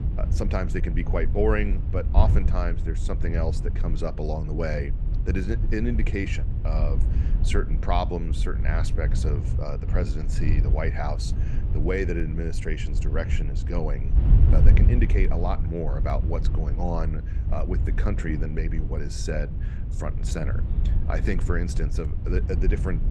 uh, sometimes they can be quite boring but oftentimes there's something else that comes up along the way that is an indication of certain problems, certain aspects of uh, the presidency, the White House, the way that an administration's direction is going, uh, that can indicate a lot more about what's going on uh, with the country than maybe what is said front and center. I think, for instance, of the, the different